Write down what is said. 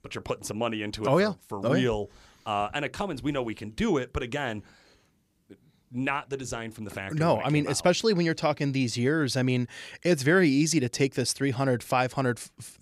But you're putting some money into it oh, yeah. for real. Oh, yeah. Uh And at Cummins, we know we can do it, but again, not the design from the factory. No, I mean, out. especially when you're talking these years, I mean, it's very easy to take this 300, 500,